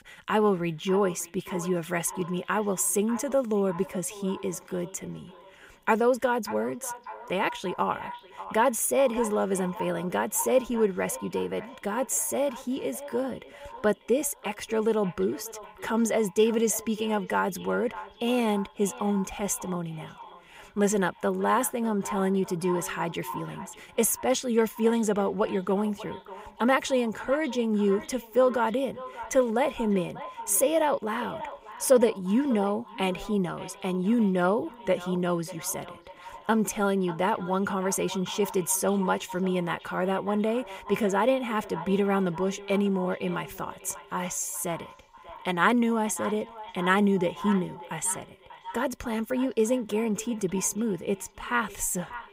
i will rejoice because you have rescued me i will sing to the lord because he is good to me are those god's words they actually are god said his love is unfailing god said he would rescue david god said he is good but this extra little boost Comes as David is speaking of God's word and his own testimony now. Listen up, the last thing I'm telling you to do is hide your feelings, especially your feelings about what you're going through. I'm actually encouraging you to fill God in, to let Him in, say it out loud so that you know and He knows and you know that He knows you said it. I'm telling you, that one conversation shifted so much for me in that car that one day because I didn't have to beat around the bush anymore in my thoughts. I said it. And I knew I said it, and I knew that He knew I said it. God's plan for you isn't guaranteed to be smooth, it's paths.